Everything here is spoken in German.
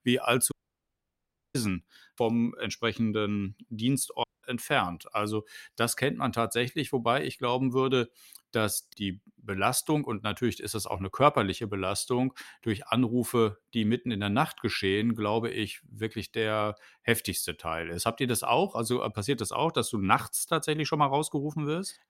Allzu Reisen vom entsprechenden Dienstort entfernt. Also, das kennt man tatsächlich, wobei ich glauben würde, dass die Belastung und natürlich ist es auch eine körperliche Belastung, durch Anrufe, die mitten in der Nacht geschehen, glaube ich, wirklich der heftigste Teil ist. Habt ihr das auch? Also passiert das auch, dass du nachts tatsächlich schon mal rausgerufen wirst?